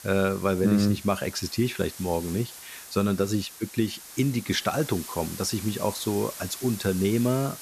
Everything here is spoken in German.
äh, weil wenn hm. ich es nicht mache, existiere ich vielleicht morgen nicht, sondern dass ich wirklich in die Gestaltung komme, dass ich mich auch so als Unternehmer äh,